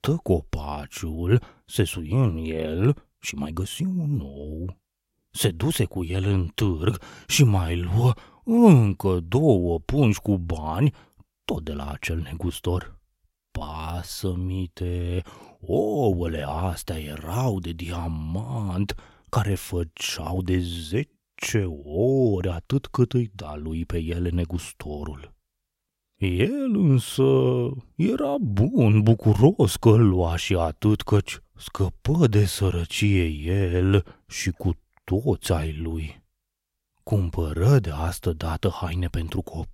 copaciul se sui în el și mai găsi un nou, se duse cu el în târg și mai luă încă două pungi cu bani, tot de la acel negustor. pasă mi ouăle astea erau de diamant, care făceau de zece ore atât cât îi da lui pe el negustorul. El însă era bun, bucuros că lua și atât, căci scăpă de sărăcie el și cu toți ai lui. Cumpără de astă dată haine pentru